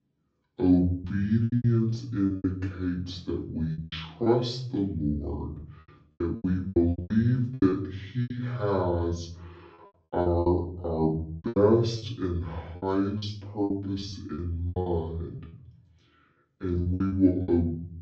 Obedience indicates that we trust the Lord, that we believe that He has our, our best and highest purpose in mind, and we will,